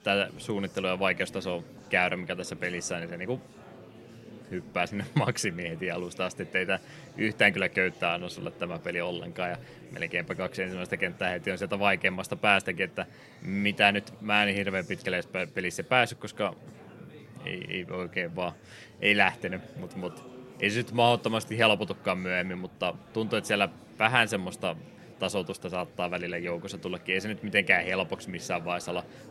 ja vaikeustaso käydä, mikä tässä pelissä on, niin se niinku hyppää sinne maksimi heti alusta asti, Teitä yhtään kyllä köyttää no tämä peli ollenkaan, ja melkeinpä kaksi ensimmäistä kenttää heti on sieltä vaikeammasta päästäkin, että mitä nyt, mä en hirveän pitkälle edes pelissä päässyt, koska ei, ei oikein vaan, ei lähtenyt, mutta mut, ei se nyt mahdottomasti helpotukaan myöhemmin, mutta tuntuu, että siellä vähän semmoista tasotusta saattaa välillä joukossa tullakin. Ei se nyt mitenkään helpoksi missään vaiheessa